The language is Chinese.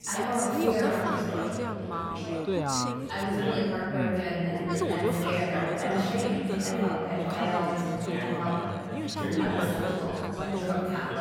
是只有在法国这样吗？我不清楚哎、啊。嗯，但是我觉得法国的这个真的是我看到我觉得最特别的，因为像日本跟台湾都。